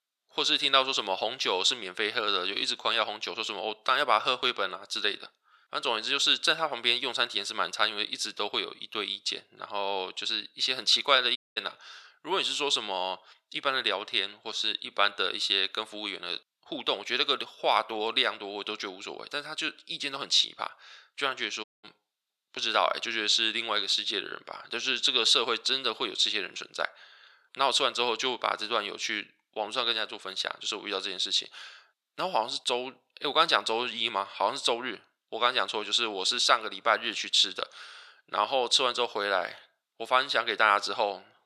，或是听到说什么红酒是免费喝的，就一直狂要红酒，说什么我当然要把它喝回本啊之类的。反正总而言之，就是在他旁边用餐体验是蛮差，因为一直都会有一堆意见，然后就是一些很奇怪的意见呐、啊。如果你是说什么一般的聊天或是一般的一些跟服务员的互动，我觉得那个话多量多我都觉得无所谓。但是他就意见都很奇葩，居然觉得说不知道哎、欸，就觉得是另外一个世界的人吧。就是这个社会真的会有这些人存在。那我吃完之后就把这段有趣网上跟人家做分享，就是我遇到这件事情。然后好像是周哎，我刚刚讲周一嘛，好像是周日。我刚刚讲错，就是我是上个礼拜日去吃的，然后吃完之后回来，我分享给大家之后